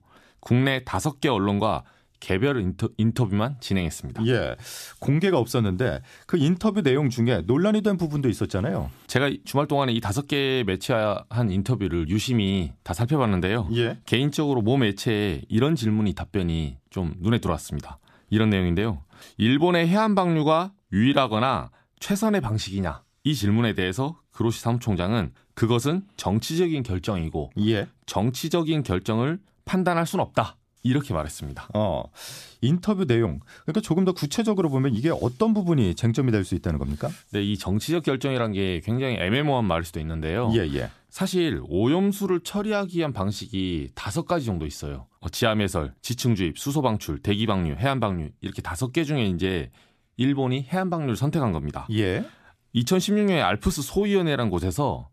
국내 다섯 개 언론과 개별 인터, 인터뷰만 진행했습니다. 예. 공개가 없었는데 그 인터뷰 내용 중에 논란이 된 부분도 있었잖아요. 제가 주말 동안에 이 다섯 개 매체와 한 인터뷰를 유심히 다 살펴봤는데요. 예. 개인적으로 모 매체에 이런 질문이 답변이 좀 눈에 들어왔습니다. 이런 내용인데요. 일본의 해안 방류가 유일하거나 최선의 방식이냐. 이 질문에 대해서 그로시 사무총장은 그것은 정치적인 결정이고 정치적인 결정을 판단할 수는 없다. 이렇게 말했습니다. 어. 인터뷰 내용. 그러니까 조금 더 구체적으로 보면 이게 어떤 부분이 쟁점이 될수 있다는 겁니까? 네. 이 정치적 결정이란 게 굉장히 애매모한 호 말일 수도 있는데요. 예, 예. 사실 오염수를 처리하기 위한 방식이 다섯 가지 정도 있어요. 어, 지하매설, 지층주입, 수소방출, 대기방류, 해안방류. 이렇게 다섯 개 중에 이제 일본이 해안방류를 선택한 겁니다. 예. 2016년에 알프스 소위원회란 곳에서